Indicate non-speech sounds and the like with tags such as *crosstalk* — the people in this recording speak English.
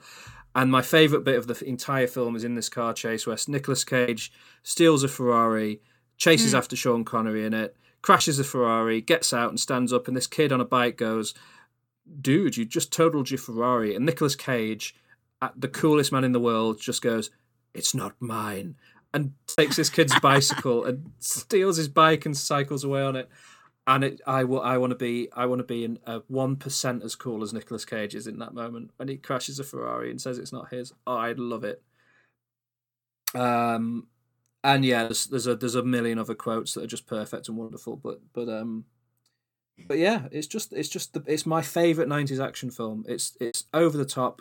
and my favorite bit of the entire film is in this car chase where Nicholas Cage steals a Ferrari chases mm. after Sean Connery in it crashes the Ferrari gets out and stands up and this kid on a bike goes dude you just totaled your Ferrari and Nicholas Cage at the coolest man in the world just goes it's not mine and takes his kid's bicycle *laughs* and steals his bike and cycles away on it, and it. I, I want to be. I want to be in a one percent as cool as Nicolas Cage is in that moment when he crashes a Ferrari and says it's not his. Oh, I'd love it. Um, and yeah, there's there's a there's a million other quotes that are just perfect and wonderful, but but um. But yeah, it's just it's just the, it's my favourite nineties action film. It's it's over the top,